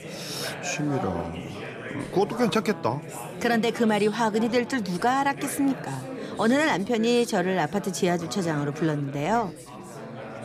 취미라. 그것도 괜찮겠다. 그런데 그 말이 화근이 될줄 누가 알았겠습니까? 어느 날 남편이 저를 아파트 지하 주차장으로 불렀는데요.